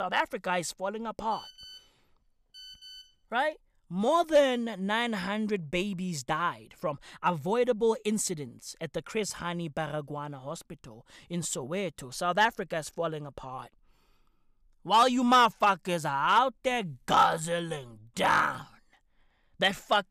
Africa is falling apart. Right? More than 900 babies died from avoidable incidents at the Chris Hani Baraguana Hospital in Soweto. South Africa is falling apart. While you motherfuckers are out there guzzling down that